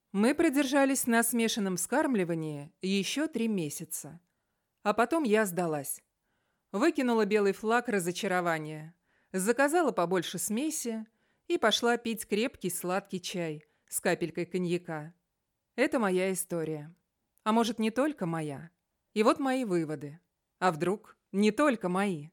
Мы продержались на смешанном скармливании еще три месяца. А потом я сдалась. Выкинула белый флаг разочарования, заказала побольше смеси и пошла пить крепкий сладкий чай с капелькой коньяка. Это моя история. А может, не только моя? И вот мои выводы. А вдруг, не только мои?